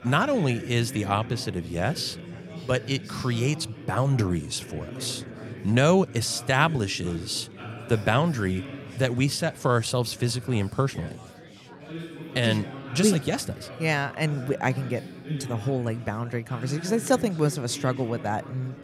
not only is the opposite of yes, but it creates boundaries for us. No establishes the boundary that we set for ourselves physically and personally. And just we, like yes does. Yeah. And we, I can get into the whole like boundary conversation because I still think most of us struggle with that. And